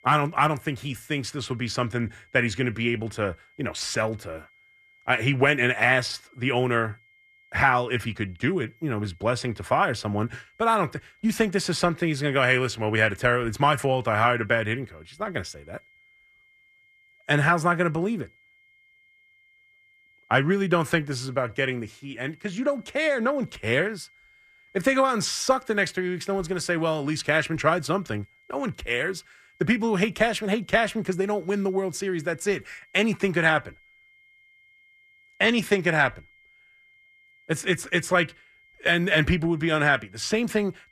I don't. I don't think he thinks this will be something that he's going to be able to, you know, sell to. I, he went and asked the owner, Hal, if he could do it. You know, his blessing to fire someone. But I don't think you think this is something he's going to go. Hey, listen. Well, we had a terrible. It's my fault. I hired a bad hitting coach. He's not going to say that. And Hal's not going to believe it. I really don't think this is about getting the heat end because you don't care. No one cares. If they go out and suck the next three weeks, no one's going to say, well, at least Cashman tried something. No one cares. The people who hate Cashman hate Cashman because they don't win the World Series. That's it. Anything could happen. Anything could happen. It's, it's, it's like, and, and people would be unhappy. The same thing